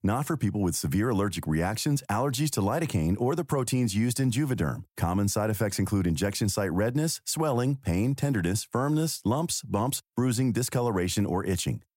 Not for people with severe allergic reactions, allergies to lidocaine or the proteins used in Juvederm. Common side effects include injection site redness, swelling, pain, tenderness, firmness, lumps, bumps, bruising, discoloration or itching.